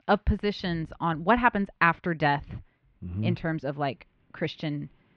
of positions on what happens after death mm-hmm. in terms of like christian